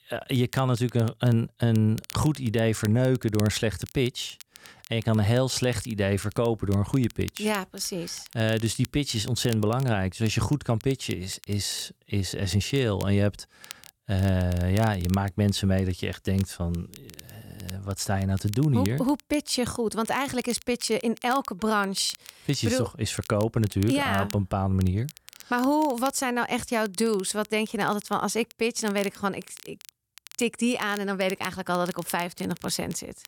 je kan natuurlijk een, een goed idee verneuken door een slechte pitch. En je kan een heel slecht idee verkopen door een goede pitch. Ja, precies. Uh, dus die pitch is ontzettend belangrijk. Dus als je goed kan pitchen, is, is, is essentieel. En je hebt. Uh, ja, je maakt mensen mee dat je echt denkt van, uh, wat sta je nou te doen hier? Hoe, hoe pitch je goed? Want eigenlijk is pitchen in elke branche... Pitchen bedoel... is toch is verkopen natuurlijk, ja. maar op een bepaalde manier. Maar hoe, wat zijn nou echt jouw do's? Wat denk je nou altijd van, als ik pitch, dan weet ik gewoon, ik, ik tik die aan en dan weet ik eigenlijk al dat ik op 25% zit.